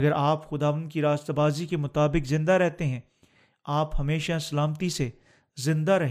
اگر آپ خدا ان کی راستہ بازی کے مطابق زندہ رہتے ہیں آپ ہمیشہ سلامتی سے زندہ